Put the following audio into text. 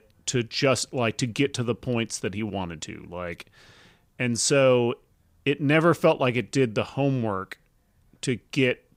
to just like to get to the points that he wanted to like and so it never felt like it did the homework to get